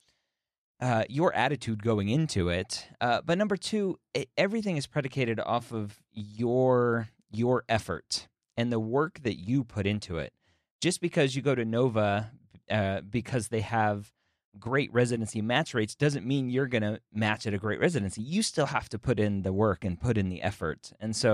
uh your attitude going into it. Uh, but number two, it, everything is predicated off of your your effort and the work that you put into it. Just because you go to Nova, uh, because they have. Great residency match rates doesn't mean you're going to match at a great residency. You still have to put in the work and put in the effort. And so,